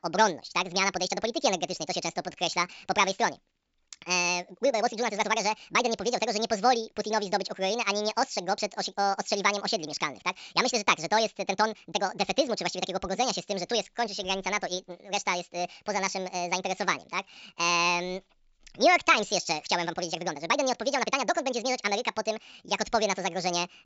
obronność. Tak? Zmiana podejścia do polityki energetycznej, to się często podkreśla po prawej stronie. Wall Street Journal zwraca uwagę, że Biden nie powiedział tego, że nie pozwoli Putinowi zdobyć Ukrainę, ani nie ostrzegł go przed osi- ostrzeliwaniem osiedli mieszkalnych, tak? Ja myślę, że tak, że to jest ten ton tego defetyzmu, czy właściwie takiego pogodzenia się z tym, że tu jest, kończy się granica NATO i reszta jest poza naszym zainteresowaniem, tak? Ehm... New York Times jeszcze chciałem Wam powiedzieć, jak wygląda, że Biden nie odpowiedział na pytania, dokąd będzie zmierzać Ameryka po tym, jak odpowie na to zagrożenie